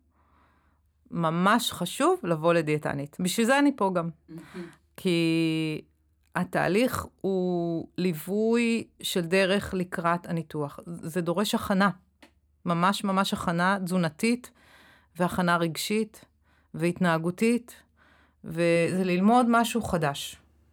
ממש חשוב לבוא לדיאטנית. בשביל זה אני פה גם. Mm-hmm. כי התהליך הוא ליווי של דרך לקראת הניתוח. זה דורש הכנה. ממש ממש הכנה תזונתית, והכנה רגשית, והתנהגותית, וזה ללמוד משהו חדש.